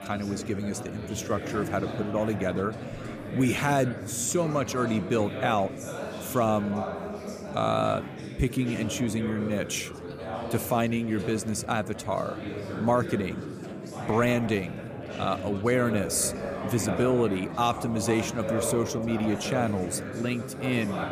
kind of was giving us the infrastructure of how to put it all together. We had so much already built out from uh, picking and choosing your niche, defining your business avatar, marketing, branding, uh, awareness. Visibility, optimization of your social media channels, LinkedIn,